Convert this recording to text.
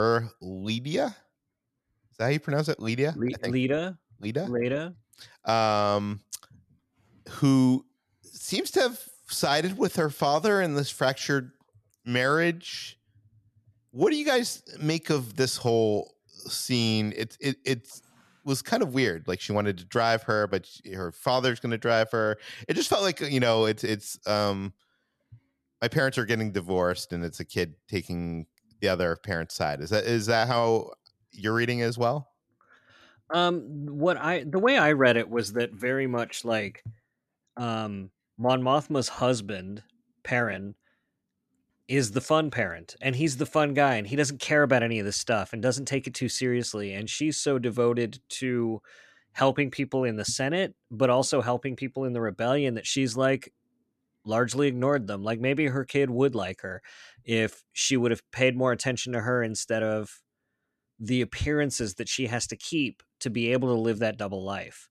Lydia. Is that how you pronounce it? Lydia? Leda? Lida? Leda. Um who seems to have sided with her father in this fractured marriage. What do you guys make of this whole scene? It, it, it's it's was kind of weird like she wanted to drive her but she, her father's gonna drive her it just felt like you know it's it's um my parents are getting divorced and it's a kid taking the other parent's side is that is that how you're reading it as well um what i the way i read it was that very much like um mon Mothma's husband perrin is the fun parent and he's the fun guy and he doesn't care about any of this stuff and doesn't take it too seriously and she's so devoted to helping people in the senate but also helping people in the rebellion that she's like largely ignored them like maybe her kid would like her if she would have paid more attention to her instead of the appearances that she has to keep to be able to live that double life.